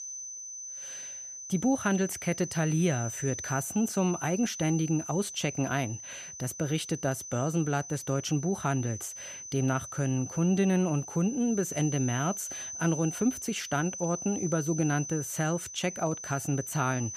Die Buchhandelskette Thalia führt Kassen zum eigenständigen Auschecken ein. Das berichtet das Börsenblatt des deutschen Buchhandels. Demnach können Kundinnen und Kunden bis Ende März an rund 50 Standorten über sogenannte Self-Checkout-Kassen bezahlen.